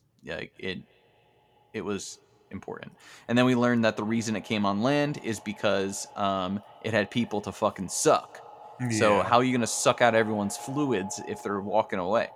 yeah, it. It was important, and then we learned that the reason it came on land is because um, it had people to fucking suck. Yeah. So, how are you going to suck out everyone's fluids if they're walking away?